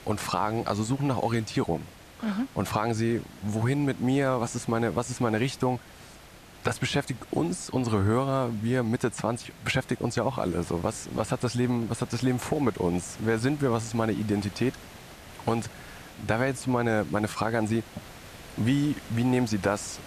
und fragen, also suchen nach Orientierung. Und fragen Sie, wohin mit mir? Was ist meine, was ist meine Richtung? Das beschäftigt uns, unsere Hörer. Wir Mitte 20 beschäftigt uns ja auch alle. So was, was hat das Leben, was hat das Leben vor mit uns? Wer sind wir? Was ist meine Identität? Und da wäre jetzt meine, meine Frage an Sie. Wie, wie nehmen Sie das